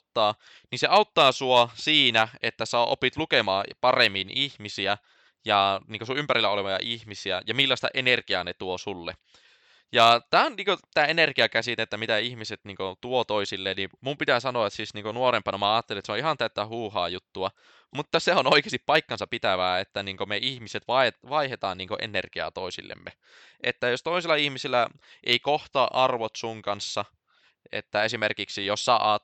niin se auttaa sua siinä, että sä opit lukemaan paremmin ihmisiä ja niin sun ympärillä olevia ihmisiä ja millaista energiaa ne tuo sulle. Ja tämä on niinku, tämä energiakäsite, että mitä ihmiset niinku, tuo toisille, niin mun pitää sanoa, että siis niinku, nuorempana mä ajattelin, että se on ihan täyttä huuhaa juttua, mutta se on oikeasti paikkansa pitävää, että niinku, me ihmiset vai- vaihdetaan niinku, energiaa toisillemme. Että jos toisilla ihmisillä ei kohtaa arvot sun kanssa, että esimerkiksi jos sä